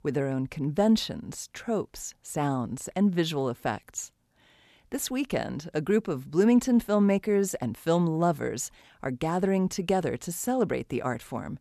with their own conventions, tropes, sounds, and visual effects. This weekend, a group of Bloomington filmmakers and film lovers are gathering together to celebrate the art form